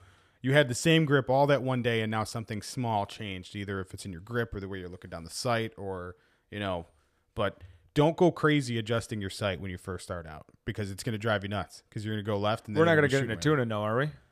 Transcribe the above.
you had the same grip all that one day, and now something small changed. Either if it's in your grip or the way you're looking down the site or you know. But don't go crazy adjusting your sight when you first start out because it's going to drive you nuts because you're going to go left. and then We're not going to get into way. tuna now, are we?